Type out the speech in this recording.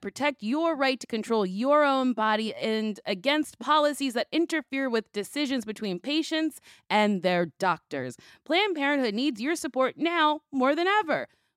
protect your right to control your own body and against policies that interfere with decisions between patients and their doctors. Planned Parenthood needs your support now more than ever.